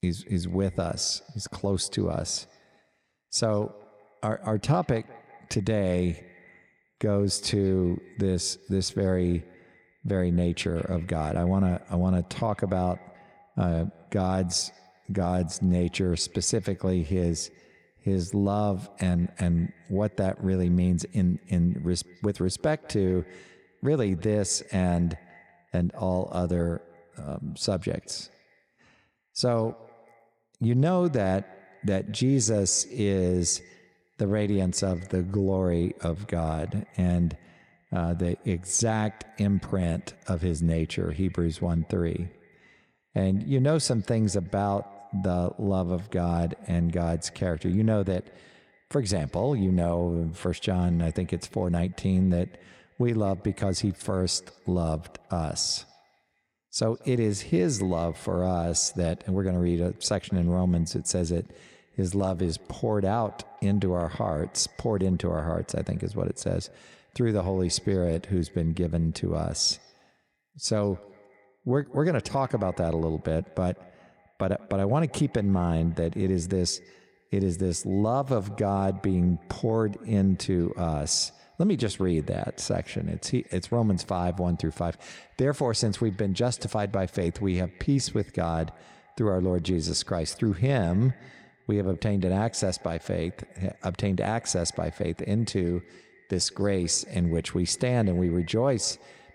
he's with us. He's close to us. So, our our topic today goes to this this very very nature of God. I wanna I want talk about uh, God's God's nature specifically his his love and and what that really means in in res- with respect to really this and and all other. Um, subjects so you know that that jesus is the radiance of the glory of god and uh, the exact imprint of his nature hebrews 1 3 and you know some things about the love of god and god's character you know that for example you know 1 john i think it's 419 that we love because he first loved us so it is his love for us that and we're going to read a section in Romans it says it his love is poured out into our hearts poured into our hearts i think is what it says through the holy spirit who's been given to us so we we're, we're going to talk about that a little bit but but but i want to keep in mind that it is this it is this love of god being poured into us let me just read that section it's, he, it's romans 5 1 through 5 therefore since we've been justified by faith we have peace with god through our lord jesus christ through him we have obtained an access by faith obtained access by faith into this grace in which we stand and we rejoice